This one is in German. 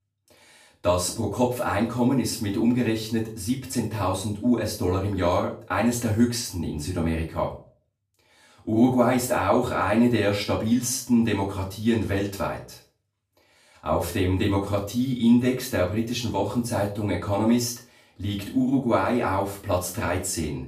Das Pro-Kopf-Einkommen ist mit umgerechnet 17.000 US-Dollar im Jahr eines der höchsten in Südamerika. Uruguay ist auch eine der stabilsten Demokratien weltweit. Auf dem Demokratieindex der britischen Wochenzeitung Economist liegt Uruguay auf Platz 13,